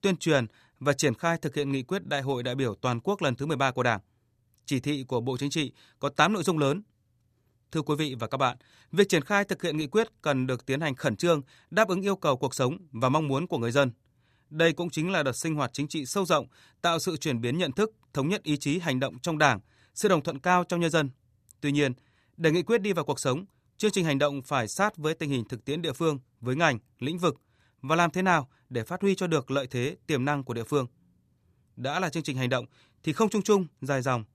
tuyên truyền và triển khai thực hiện nghị quyết đại hội đại biểu toàn quốc lần thứ 13 của Đảng. Chỉ thị của Bộ Chính trị có 8 nội dung lớn. Thưa quý vị và các bạn, việc triển khai thực hiện nghị quyết cần được tiến hành khẩn trương, đáp ứng yêu cầu cuộc sống và mong muốn của người dân đây cũng chính là đợt sinh hoạt chính trị sâu rộng tạo sự chuyển biến nhận thức thống nhất ý chí hành động trong đảng sự đồng thuận cao trong nhân dân tuy nhiên để nghị quyết đi vào cuộc sống chương trình hành động phải sát với tình hình thực tiễn địa phương với ngành lĩnh vực và làm thế nào để phát huy cho được lợi thế tiềm năng của địa phương đã là chương trình hành động thì không chung chung dài dòng